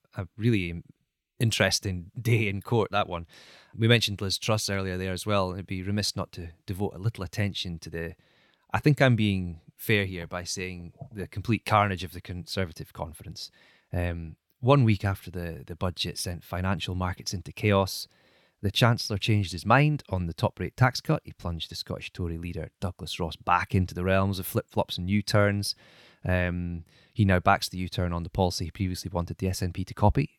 a really interesting day in court that one. We mentioned Liz trust earlier there as well. It'd be remiss not to devote a little attention to the. I think I'm being fair here by saying the complete carnage of the conservative conference. Um, one week after the the budget sent financial markets into chaos, the chancellor changed his mind on the top rate tax cut. He plunged the Scottish Tory leader Douglas Ross back into the realms of flip flops and U turns. Um, he now backs the U turn on the policy he previously wanted the SNP to copy.